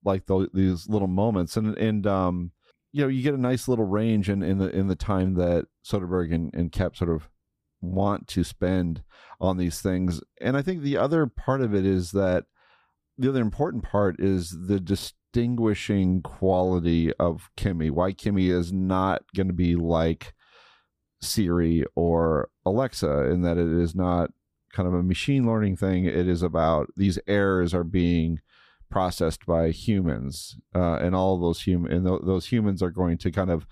like the, these little mm-hmm. moments, and and um you know you get a nice little range in, in the in the time that Soderberg and and Cap sort of want to spend on these things and i think the other part of it is that the other important part is the distinguishing quality of kimmy why kimmy is not going to be like siri or alexa in that it is not kind of a machine learning thing it is about these errors are being Processed by humans, uh, and all of those human and th- those humans are going to kind of